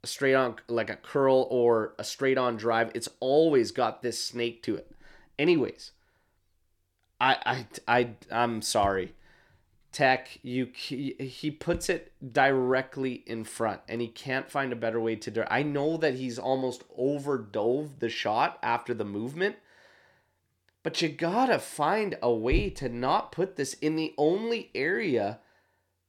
a straight on like a curl or a straight on drive. It's always got this snake to it. Anyways, I I I am sorry, Tech. You he puts it directly in front, and he can't find a better way to do. I know that he's almost over dove the shot after the movement, but you gotta find a way to not put this in the only area.